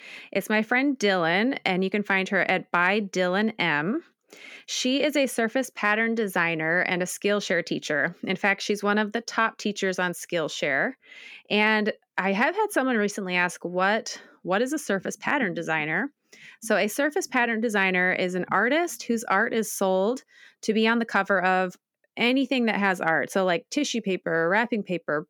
it's my friend dylan and you can find her at by dylan m she is a surface pattern designer and a skillshare teacher in fact she's one of the top teachers on skillshare and i have had someone recently ask what what is a surface pattern designer so a surface pattern designer is an artist whose art is sold to be on the cover of anything that has art so like tissue paper wrapping paper